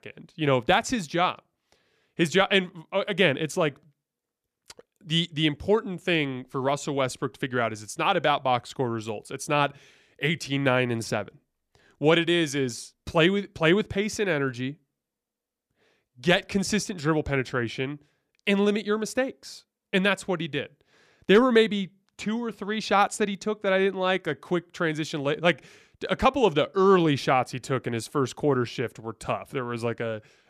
end. You know, that's his job. His job and again, it's like the the important thing for Russell Westbrook to figure out is it's not about box score results. It's not 18, nine, and seven. What it is is play with play with pace and energy get consistent dribble penetration and limit your mistakes and that's what he did there were maybe two or three shots that he took that i didn't like a quick transition lay- like a couple of the early shots he took in his first quarter shift were tough there was like a,